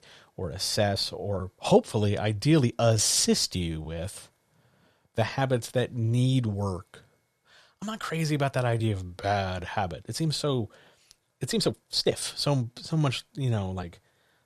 or assess or hopefully, ideally, assist you with the habits that need work. I'm not crazy about that idea of bad habit. It seems so. It seems so stiff, so, so much, you know, like